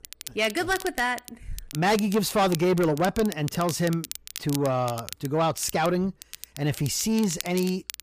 Yeah. Good luck with that. Maggie gives Father Gabriel a weapon and tells him to uh to go out scouting, and if he sees any